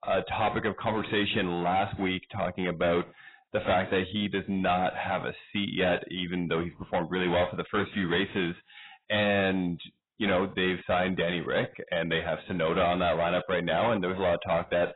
a topic of conversation last week, talking about. The fact that he does not have a seat yet, even though he's performed really well for the first few races. And, you know, they've signed Danny Rick and they have Sonoda on that lineup right now. And there was a lot of talk that